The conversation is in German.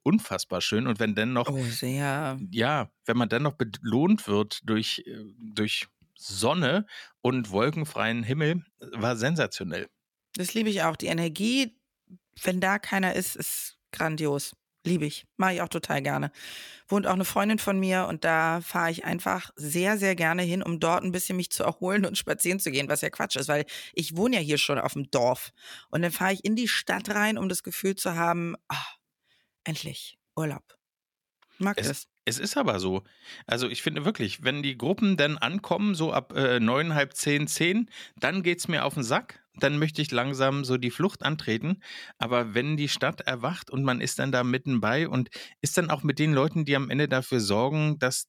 unfassbar schön und wenn dennoch noch oh sehr. ja, wenn man dann noch belohnt wird durch durch Sonne und wolkenfreien Himmel, war sensationell. Das liebe ich auch. Die Energie, wenn da keiner ist, ist grandios. Liebe ich. Mache ich auch total gerne. Wohnt auch eine Freundin von mir und da fahre ich einfach sehr, sehr gerne hin, um dort ein bisschen mich zu erholen und spazieren zu gehen, was ja Quatsch ist, weil ich wohne ja hier schon auf dem Dorf. Und dann fahre ich in die Stadt rein, um das Gefühl zu haben, oh, endlich Urlaub. Max. Es, es ist aber so. Also, ich finde wirklich, wenn die Gruppen dann ankommen, so ab äh, neunhalb zehn, zehn, dann geht es mir auf den Sack, dann möchte ich langsam so die Flucht antreten. Aber wenn die Stadt erwacht und man ist dann da mitten bei und ist dann auch mit den Leuten, die am Ende dafür sorgen, dass